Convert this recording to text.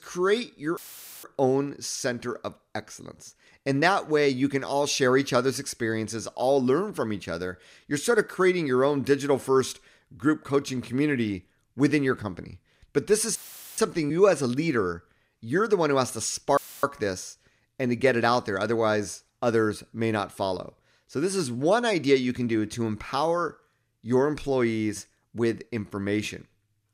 create your own center of excellence. And that way, you can all share each other's experiences, all learn from each other. You're sort of creating your own digital first group coaching community within your company. But this is something you, as a leader, you're the one who has to spark this and to get it out there. Otherwise, others may not follow. So this is one idea you can do to empower your employees with information.